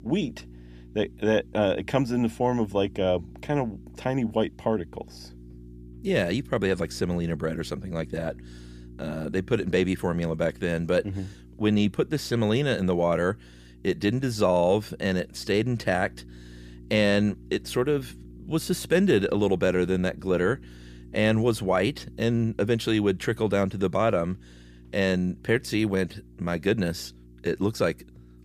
wheat that, that uh, it comes in the form of like uh, kind of tiny white particles. Yeah, you probably have like semolina bread or something like that. Uh, they put it in baby formula back then. But mm-hmm. when he put the semolina in the water, it didn't dissolve and it stayed intact and it sort of was suspended a little better than that glitter and was white and eventually would trickle down to the bottom. And percy went, My goodness, it looks like.